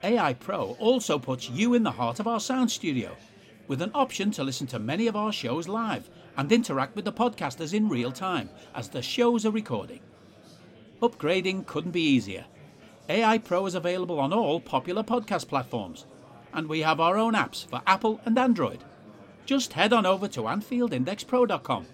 AI Pro also puts you in the heart of our sound studio. With an option to listen to many of our shows live and interact with the podcasters in real time as the shows are recording. Upgrading couldn't be easier. AI Pro is available on all popular podcast platforms, and we have our own apps for Apple and Android. Just head on over to AnfieldIndexPro.com